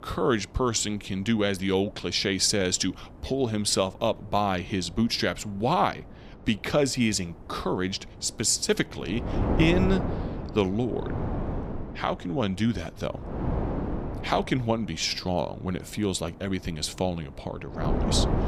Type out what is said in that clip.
person can do as the old cliche says to pull himself up by his bootstraps. Why? Because he is encouraged specifically in the Lord. How can one do that though? How can one be strong when it feels like everything is falling apart around us?